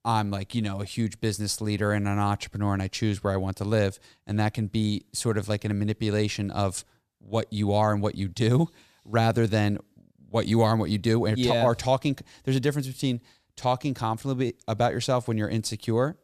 I'm like you know a huge business leader and an entrepreneur, and I choose where I want to live, and that can be sort of like in a manipulation of what you are and what you do, rather than what you are and what you do. And yeah. are talking. There's a difference between talking confidently about yourself when you're insecure